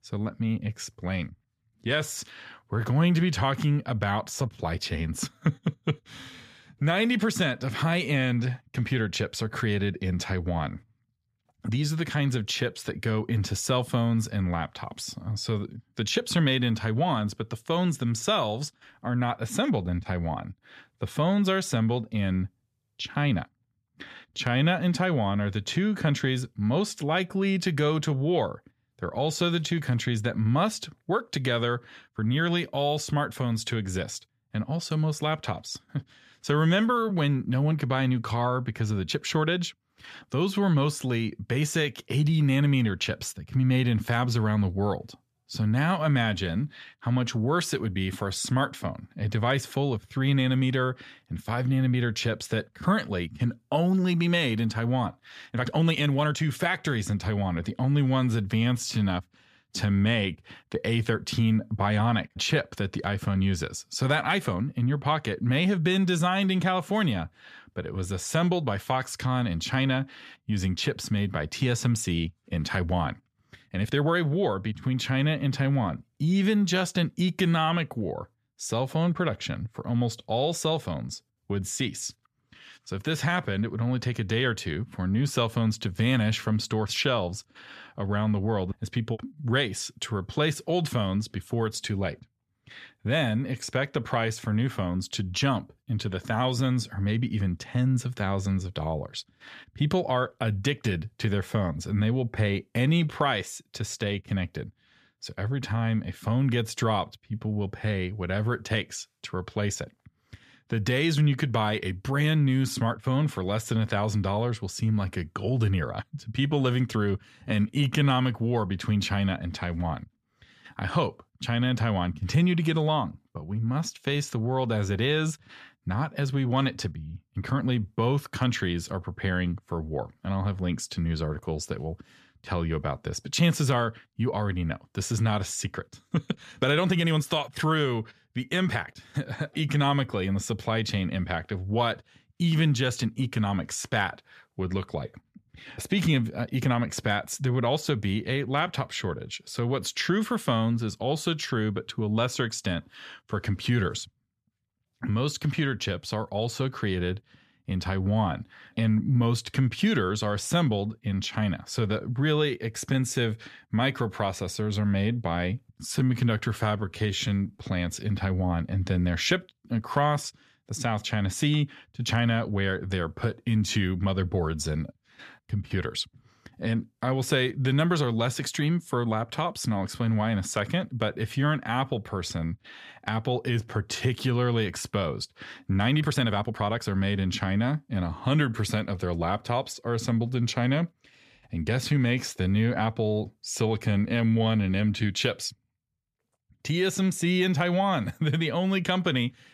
So let me explain. Yes, we're going to be talking about supply chains. 90% of high end computer chips are created in Taiwan. These are the kinds of chips that go into cell phones and laptops. So the chips are made in Taiwan's, but the phones themselves are not assembled in Taiwan. The phones are assembled in China. China and Taiwan are the two countries most likely to go to war. They're also the two countries that must work together for nearly all smartphones to exist and also most laptops so remember when no one could buy a new car because of the chip shortage those were mostly basic 80 nanometer chips that can be made in fabs around the world so now imagine how much worse it would be for a smartphone a device full of 3 nanometer and 5 nanometer chips that currently can only be made in taiwan in fact only in one or two factories in taiwan are the only ones advanced enough to make the A13 Bionic chip that the iPhone uses. So, that iPhone in your pocket may have been designed in California, but it was assembled by Foxconn in China using chips made by TSMC in Taiwan. And if there were a war between China and Taiwan, even just an economic war, cell phone production for almost all cell phones would cease. So, if this happened, it would only take a day or two for new cell phones to vanish from store shelves around the world as people race to replace old phones before it's too late. Then, expect the price for new phones to jump into the thousands or maybe even tens of thousands of dollars. People are addicted to their phones and they will pay any price to stay connected. So, every time a phone gets dropped, people will pay whatever it takes to replace it. The days when you could buy a brand new smartphone for less than $1,000 will seem like a golden era to people living through an economic war between China and Taiwan. I hope China and Taiwan continue to get along, but we must face the world as it is, not as we want it to be. And currently, both countries are preparing for war. And I'll have links to news articles that will. Tell you about this, but chances are you already know. This is not a secret. but I don't think anyone's thought through the impact economically and the supply chain impact of what even just an economic spat would look like. Speaking of uh, economic spats, there would also be a laptop shortage. So, what's true for phones is also true, but to a lesser extent for computers. Most computer chips are also created. In Taiwan. And most computers are assembled in China. So the really expensive microprocessors are made by semiconductor fabrication plants in Taiwan. And then they're shipped across the South China Sea to China, where they're put into motherboards and computers and i will say the numbers are less extreme for laptops and i'll explain why in a second but if you're an apple person apple is particularly exposed 90% of apple products are made in china and 100% of their laptops are assembled in china and guess who makes the new apple silicon m1 and m2 chips tsmc in taiwan they're the only company